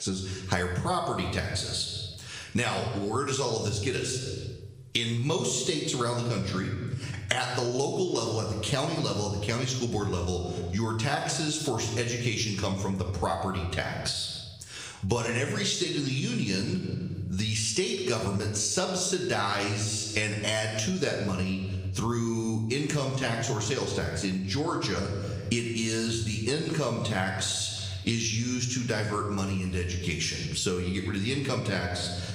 higher property taxes. Now, where does all of this get us? In most states around the country, at the local level, at the county level, at the county school board level, your taxes for education come from the property tax. But in every state in the union, the state government subsidizes and add to that money through income tax or sales tax. In Georgia, it is the income tax is used to divert money into education. So you get rid of the income tax.